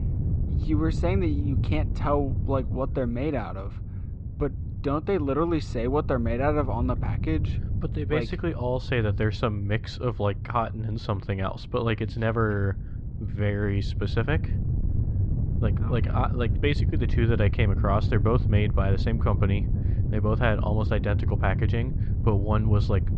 you were saying that you can't tell like what they're made out of but don't they literally say what they're made out of on the package but they basically like, all say that there's some mix of like cotton and something else but like it's yeah. never very specific. Like, okay. like, I, like, basically the two that I came across—they're both made by the same company. They both had almost identical packaging, but one was like